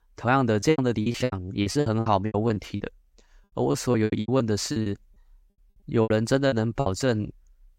同样的，这样的理想也是很好，没有问题的。而我所有疑问的是，有人真的能保证